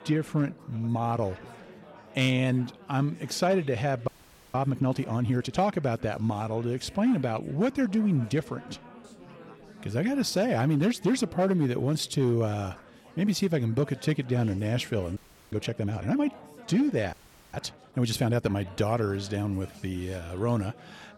different model and I'm excited to have Bob McNulty on here to talk about that model, to explain about what they're doing different. Because I got to say, I mean, there's there's a part of me that wants to uh maybe see if I can book a ticket down to Nashville and go check them out, and I might do that. And we just found out that my daughter is down with the uh Rona,